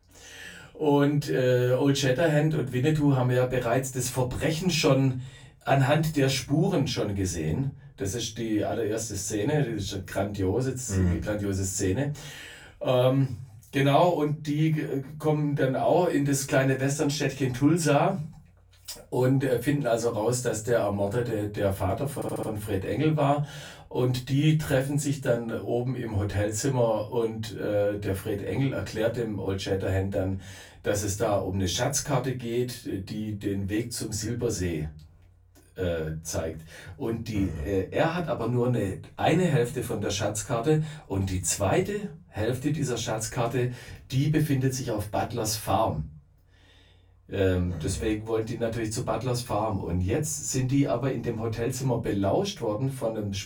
Und äh, Old Shatterhand und Winnetou haben ja bereits das Verbrechen schon anhand der Spuren schon gesehen. Das ist die allererste Szene. Das ist eine grandiose grandiose Szene. Ähm, Genau, und die kommen dann auch in das kleine Westernstädtchen Tulsa. Und finden also raus, dass der Ermordete der Vater von Fred Engel war. Und die treffen sich dann oben im Hotelzimmer. Und äh, der Fred Engel erklärt dem Old Shatterhand dann, dass es da um eine Schatzkarte geht, die den Weg zum Silbersee äh, zeigt. Und die, ja. äh, er hat aber nur eine, eine Hälfte von der Schatzkarte. Und die zweite Hälfte dieser Schatzkarte, die befindet sich auf Butlers Farm. Ähm, deswegen wollen die natürlich zu Butlers Farm. Und jetzt sind die aber in dem Hotelzimmer belauscht worden von einem